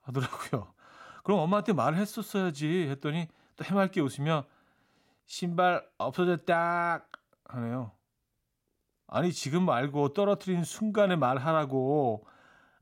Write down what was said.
하더라고요. 그럼 엄마한테 말했었어야지. 을 했더니 또 해맑게 웃으며, 신발 없어졌다. 하네요. 아니, 지금 말고 떨어뜨린 순간에 말하라고,